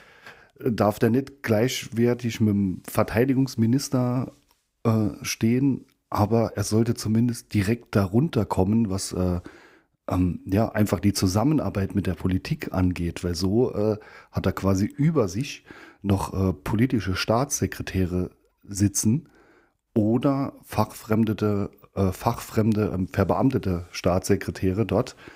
darf der nicht gleichwertig mit dem Verteidigungsminister äh, stehen. Aber er sollte zumindest direkt darunter kommen, was äh, ähm, ja einfach die Zusammenarbeit mit der Politik angeht, weil so äh, hat er quasi über sich noch äh, politische Staatssekretäre sitzen oder fachfremde, äh, fachfremde äh, verbeamtete Staatssekretäre dort